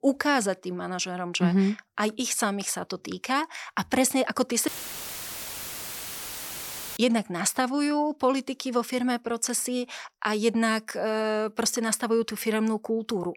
ukázať tým manažerom, mm-hmm. že aj ich samých sa to týka. A presne ako ty si Jednak nastavujú politiky vo firme, procesy a jednak e, proste nastavujú tú firmnú kultúru.